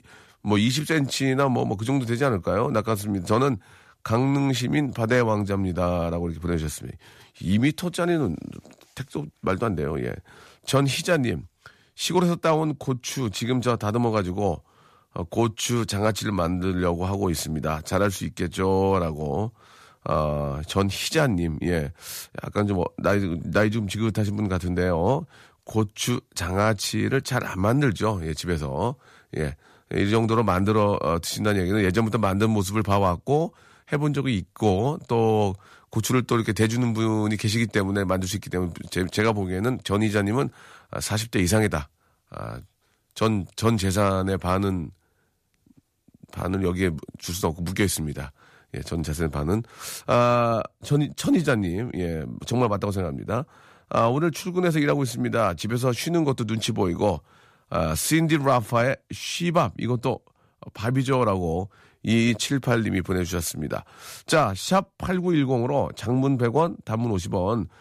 뭐 20cm나 뭐, 뭐그 정도 되지 않을까요? 낚았습니다. 저는 강릉시민 바대왕자입니다라고 이렇게 보내주셨습니다 2미 터짜리는 택도 말도 안 돼요 예전 희자님 시골에서 따온 고추 지금 저 다듬어 가지고 고추 장아찌를 만들려고 하고 있습니다 잘할수 있겠죠라고 어전 희자님 예 약간 좀 나이, 나이 좀 지긋하신 분 같은데요 고추 장아찌를 잘안 만들죠 예 집에서 예이 정도로 만들어 드신다는 얘기는 예전부터 만든 모습을 봐왔고 해본 적이 있고, 또, 고추를 또 이렇게 대주는 분이 계시기 때문에 만들 수 있기 때문에, 제, 제가 보기에는 전 이자님은 40대 이상이다. 아, 전, 전 재산의 반은, 반은 여기에 줄 수도 없고 묶여 있습니다. 예, 전 재산의 반은. 아, 전 이자님, 예, 정말 맞다고 생각합니다. 아, 오늘 출근해서 일하고 있습니다. 집에서 쉬는 것도 눈치 보이고, 아, 신디 라파의 쉬밥, 이것도 밥이죠. 라고. 278님이 보내주셨습니다. 자, 샵8910으로 장문 100원, 단문 50원,